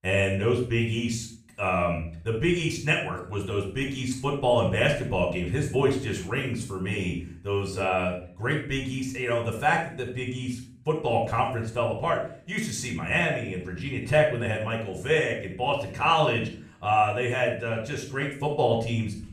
and those Big East, um, the Big East network was those Big East football and basketball games. His voice just rings for me. Those uh, great Big East, you know, the fact that the Big East football conference fell apart. You used to see Miami and Virginia Tech when they had Michael Vick and Boston College. Uh, they had uh, just great football teams,